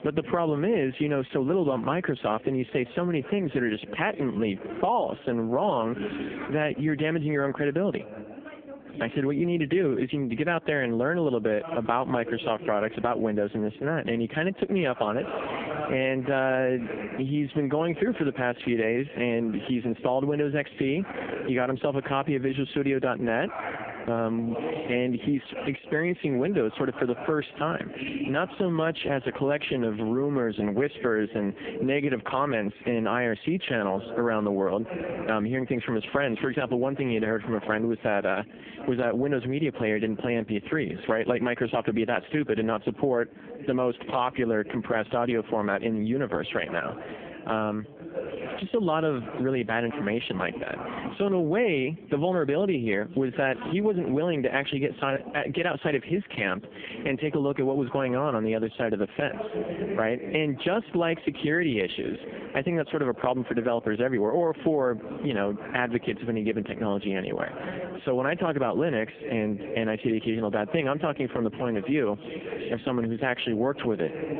But the problem is, you know so little about Microsoft and you say so many things that are just patently false and wrong that you're damaging your own credibility." I said what you need to do is you need to get out there and learn a little bit about Microsoft products, about Windows and this and that. And he kind of took me up on it. And uh, he's been going through for the past few days and he's installed Windows XP. He got himself a copy of Visual Studio.net um, and he's experiencing Windows sort of for the first time. Not so much as a collection of rumors and whispers and negative comments in IRC channels around the world, um, hearing things from his friends. For example, one thing he had heard from a friend was that, uh, was that Windows Media Player didn't play MP3s, right? Like Microsoft would be that stupid and not support the most popular compressed audio format in the universe right now um, just a lot of really bad information like that so in a way the vulnerability here was that he wasn't willing to actually get side, get outside of his camp and take a look at what was going on on the other side of the fence right and just like security issues i think that's sort of a problem for developers everywhere or for you know advocates of any given technology anywhere so when i talk about linux and, and i see the occasional bad thing i'm talking from the point of view of someone who's actually worked with it